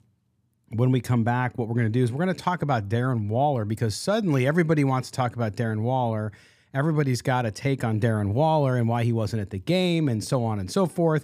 when we come back what we're going to do is we're going to talk about darren waller because suddenly everybody wants to talk about darren waller everybody's got a take on darren waller and why he wasn't at the game and so on and so